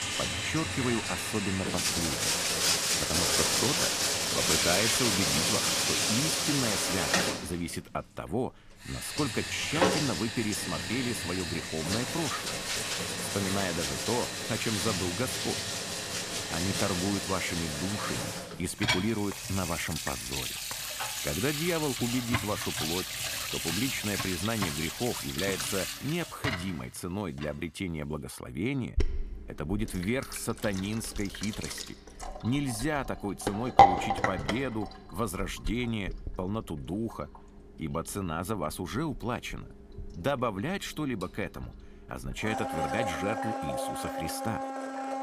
Подчеркиваю особенно последние, потому что кто-то попытается убедить вас, что истинная святость зависит от того, насколько тщательно вы пересмотрели свое греховное прошлое, вспоминая даже то, о чем забыл Господь. Они торгуют вашими душами и спекулируют на вашем позоре. Когда дьявол убедит вашу плоть, что публичное признание грехов является необходимой ценой для обретения благословения, это будет верх сатанинской хитрости. Нельзя такой ценой получить победу, возрождение, полноту духа, ибо цена за вас уже уплачена. Добавлять что-либо к этому означает отвергать жертву Иисуса Христа.